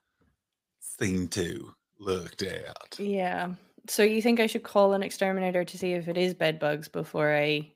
to looked at yeah so you think i should call an exterminator to see if it is bed bugs before i